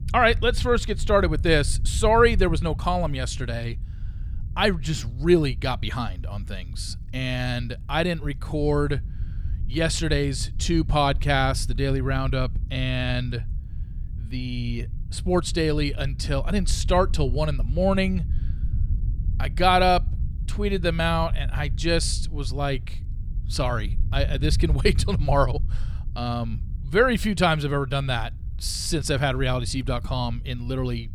All right, let's first get started with this. Sorry there was no column yesterday i just really got behind on things and i didn't record yesterday's two podcasts the daily roundup and the sports daily until i didn't start till one in the morning i got up tweeted them out and i just was like sorry i, I this can wait till tomorrow um, very few times i've ever done that since i've had realityseve.com in literally